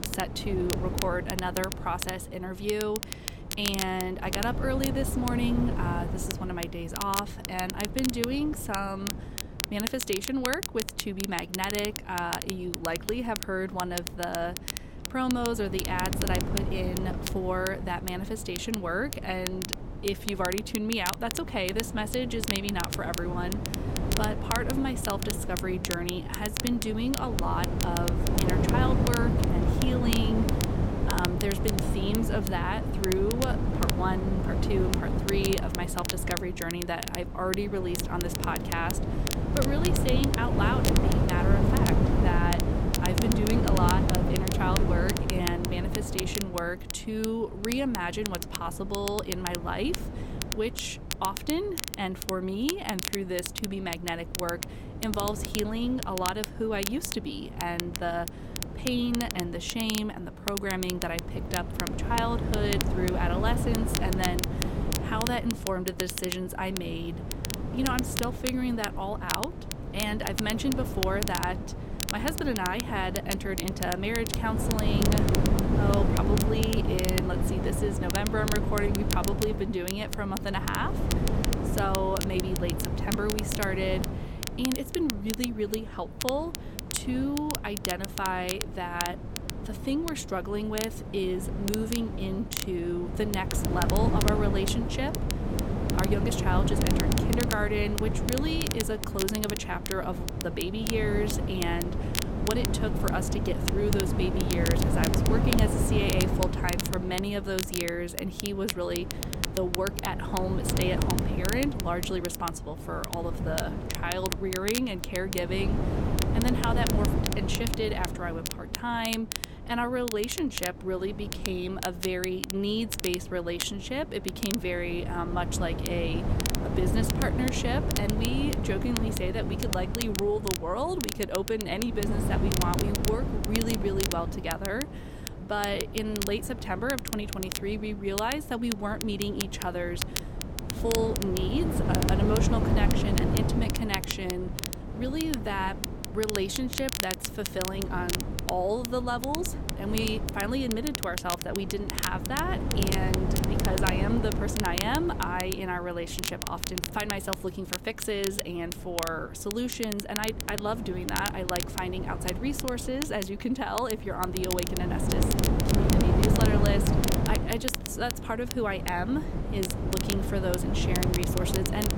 set to record another process interview. And I got up early this morning. Uh, This is one of my days off, and I've been doing some. Manifestation work with To Be Magnetic. Uh, you likely have heard one of the promos or the ads that I put in for that manifestation work. And if you've already tuned me out, that's okay. This message is maybe not for everyone, but part of my self discovery journey has been doing a lot of inner child work and healing. Um, there's been themes of that through part one, part two, and part three of my self discovery journey that I've already released on this podcast. But really saying out loud and being matter of fact that I've been doing a lot of inner child work and manifestation work to reimagine what's possible in my life, which often and for me and through this to be magnetic work involves healing a lot of who I used to be and the. Pain and the shame, and the programming that I picked up from childhood through adolescence, and then how that informed the decisions I made. You know, I'm still figuring that all out. And I've mentioned before that my husband and I had entered into marriage counseling, oh, probably in, let's see, this is November I'm recording. We probably have been doing it for a month and a half. So maybe late September we started. And it's been really, really helpful. To identify that the thing we're struggling with is moving into the next level of our relationship. Our youngest child just entered kindergarten, which really is a closing of a chapter of the baby years and what it took for us to get through those baby years. As I was working as a CAA full time for many of those years, and he was really the work at home, stay at home parent, largely responsible for all of the child rearing and caregiving. And then how that morphed and shifted after I went part time. And our relationship really became a very needs based relationship. It became very um, much like a a business partnership. And we jokingly say that we could likely rule the world. We could open any business that we want. We work really, really well together. But in late September of 2023, we realized that we weren't meeting each other's full needs an emotional connection, an intimate connection, really that. Relationship that's fulfilling on all of the levels, and we finally admitted to ourselves that we didn't have that. And because I am the person I am, I in our relationship often find myself looking for fixes and for solutions. And I, I love doing that. I like finding outside resources, as you can tell, if you're on the awaken anestist community newsletter list i, I just so that's part of who i am is looking for those and sharing resources and